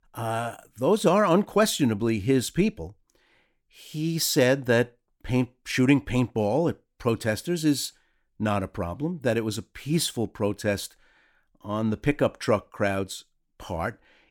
those are unquestionably his people. He said that paint, shooting paintball at protesters is not a problem, that it was a peaceful protest on the pickup truck crowd's part.